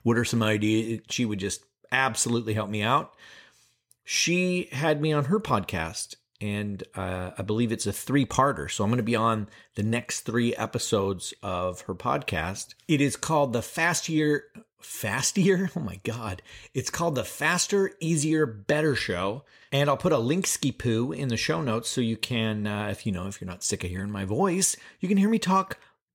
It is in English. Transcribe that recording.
What are some ideas?" She would just absolutely help me out. She had me on her podcast. And uh, I believe it's a three-parter, so I'm going to be on the next three episodes of her podcast. It is called the Fast Year? Oh my God! It's called the Faster, Easier, Better Show. And I'll put a linkski poo in the show notes so you can, uh, if you know, if you're not sick of hearing my voice, you can hear me talk